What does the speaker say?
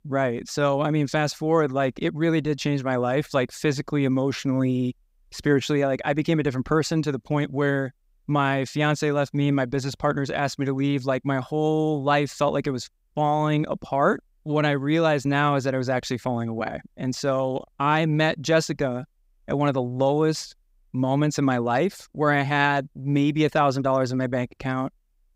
right. So, I mean, fast forward, like it really did change my life, like physically, emotionally, spiritually. Like I became a different person to the point where my fiance left me, and my business partners asked me to leave. Like my whole life felt like it was falling apart. What I realized now is that I was actually falling away, and so I met Jessica at one of the lowest moments in my life, where I had maybe thousand dollars in my bank account.